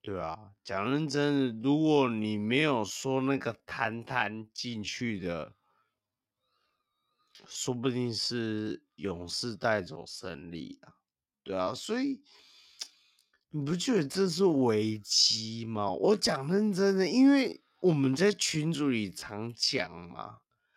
对啊。讲认真的，如果你没有说那个弹弹进去的，说不定是勇士带走胜利啊，对啊。所以你不觉得这是危机吗？我讲认真的，因为我们在群组里常讲嘛